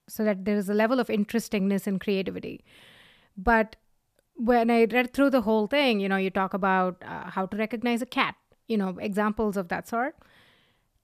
so that there is a level of interestingness and in creativity. But when I read through the whole thing, you know, you talk about uh, how to recognize a cat, you know, examples of that sort.